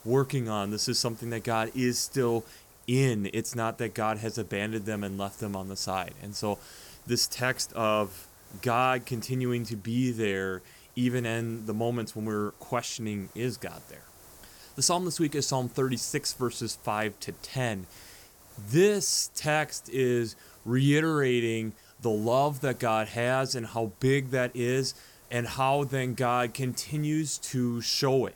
working on, this is something that God is still in. It's not that God has abandoned them and left them on the side. And so, this text of God continuing to be there, even in the moments when we're questioning, is God there? The psalm this week is Psalm 36, verses 5 to 10 this text is reiterating the love that god has and how big that is and how then god continues to show